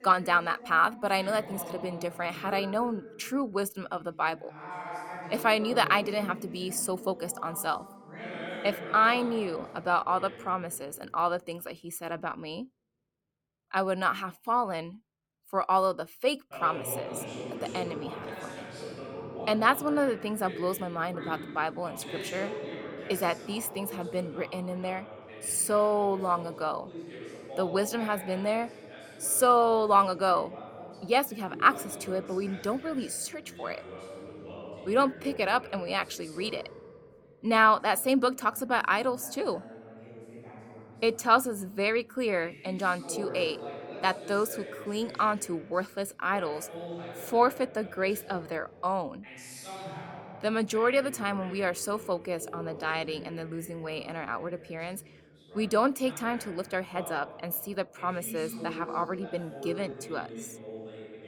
gone down that path but i know that things could have been different had i known true wisdom of the bible if I knew that I didn't have to be so focused on self, if I knew about all the promises and all the things that he said about me, I would not have fallen for all of the fake promises that the enemy had for me. And that's one of the things that blows my mind about the Bible and scripture is that these things have been written in there so long ago. The wisdom has been there so long ago. Yes, we have access to it, but we don't really search for it we don't pick it up and we actually read it now that same book talks about idols too it tells us very clear in john 2 8 that those who cling on to worthless idols forfeit the grace of their own the majority of the time when we are so focused on the dieting and the losing weight and our outward appearance we don't take time to lift our heads up and see the promises that have already been given to us